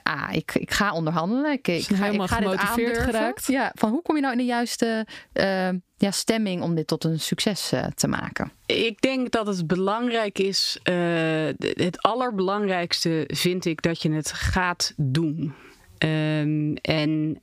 ah, ik, ik ga onderhandelen. Ik, ik ga, ik ga dit geraakt. Ja, Van hoe kom je nou in de juiste uh, ja, stemming om dit tot een succes uh, te maken? Ik denk dat het belangrijk is. Uh, het allerbelangrijkste vind ik dat je het gaat doen. Um, en